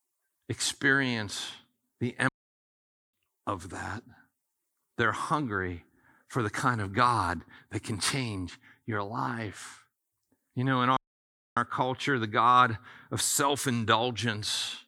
experience the emptiness of that. They're hungry for the kind of God that can change your life. You know, in our our culture, the God of self-indulgence.